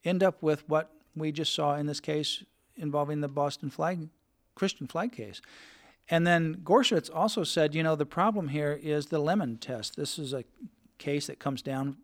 end up with what we just saw in this case involving the boston flag christian flag case and then Gorsuch also said, you know, the problem here is the Lemon test. This is a case that comes down